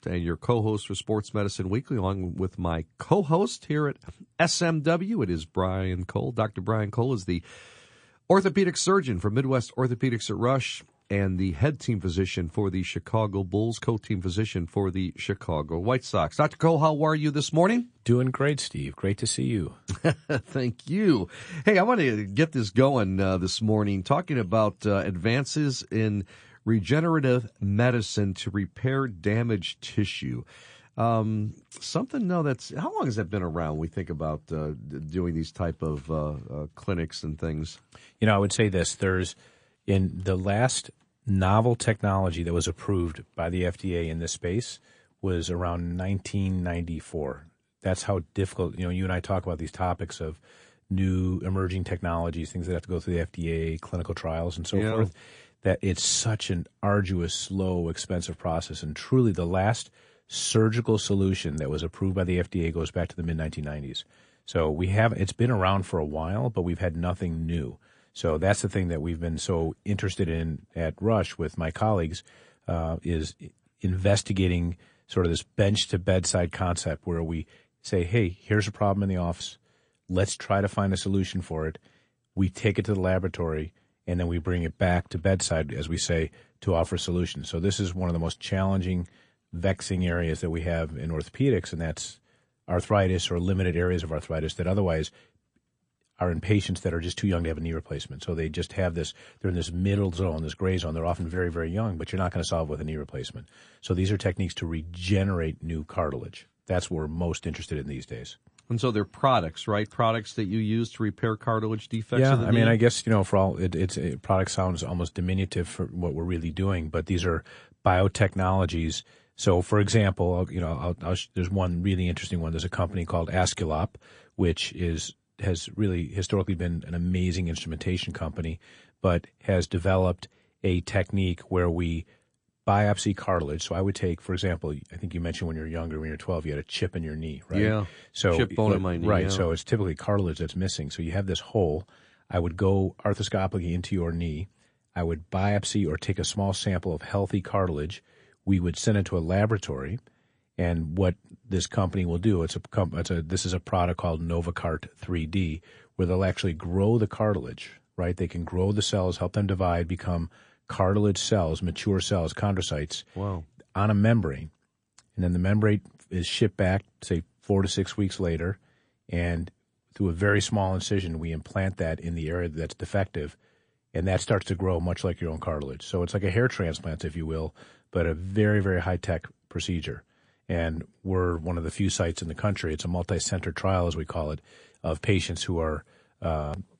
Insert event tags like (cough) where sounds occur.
and your co-host for sports medicine weekly along with my co-host here at smw it is brian cole dr brian cole is the orthopedic surgeon for midwest orthopedics at rush And the head team physician for the Chicago Bulls, co-team physician for the Chicago White Sox, Doctor Cole. How are you this morning? Doing great, Steve. Great to see you. (laughs) Thank you. Hey, I want to get this going uh, this morning, talking about uh, advances in regenerative medicine to repair damaged tissue. Um, Something, no? That's how long has that been around? We think about uh, doing these type of uh, uh, clinics and things. You know, I would say this: there's in the last novel technology that was approved by the FDA in this space was around 1994. That's how difficult, you know, you and I talk about these topics of new emerging technologies, things that have to go through the FDA, clinical trials and so yeah. forth that it's such an arduous, slow, expensive process and truly the last surgical solution that was approved by the FDA goes back to the mid-1990s. So we have it's been around for a while, but we've had nothing new. So, that's the thing that we've been so interested in at Rush with my colleagues uh, is investigating sort of this bench to bedside concept where we say, hey, here's a problem in the office. Let's try to find a solution for it. We take it to the laboratory and then we bring it back to bedside, as we say, to offer solutions. So, this is one of the most challenging, vexing areas that we have in orthopedics, and that's arthritis or limited areas of arthritis that otherwise are in patients that are just too young to have a knee replacement so they just have this they're in this middle zone this gray zone they're often mm-hmm. very very young but you're not going to solve it with a knee replacement so these are techniques to regenerate new cartilage that's what we're most interested in these days and so they're products right products that you use to repair cartilage defects yeah the i knee? mean i guess you know for all it, it's a it, product sounds almost diminutive for what we're really doing but these are biotechnologies so for example you know I'll, I'll, there's one really interesting one there's a company called Asculop, which is has really historically been an amazing instrumentation company, but has developed a technique where we biopsy cartilage. So I would take, for example, I think you mentioned when you were younger, when you were 12, you had a chip in your knee, right? Yeah. So, chip it, bone in my knee. Right. Yeah. So it's typically cartilage that's missing. So you have this hole. I would go arthroscopically into your knee. I would biopsy or take a small sample of healthy cartilage. We would send it to a laboratory. And what this company will do, it's a, it's a, this is a product called Novacart 3D, where they'll actually grow the cartilage, right? They can grow the cells, help them divide, become cartilage cells, mature cells, chondrocytes, Whoa. on a membrane. And then the membrane is shipped back, say, four to six weeks later. And through a very small incision, we implant that in the area that's defective. And that starts to grow much like your own cartilage. So it's like a hair transplant, if you will, but a very, very high tech procedure. And we're one of the few sites in the country. It's a multi center trial, as we call it, of patients who are uh,